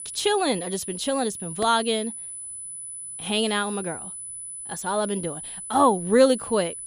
chilling. I've just been chilling, it's been vlogging. Hanging out with my girl. That's all I've been doing. Oh, really quick.